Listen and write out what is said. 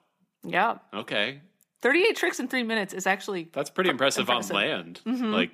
yeah okay 38 tricks in 3 minutes is actually that's pretty pr- impressive, impressive on land mm-hmm,